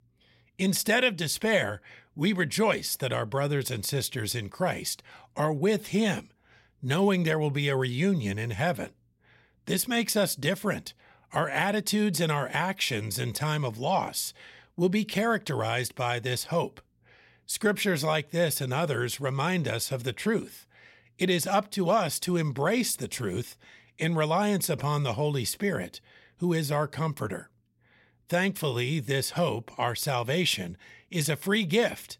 Instead of despair, we rejoice that our brothers and sisters in Christ are with him, knowing there will be a reunion in heaven. This makes us different. Our attitudes and our actions in time of loss will be characterized by this hope scriptures like this and others remind us of the truth it is up to us to embrace the truth in reliance upon the holy spirit who is our comforter thankfully this hope our salvation is a free gift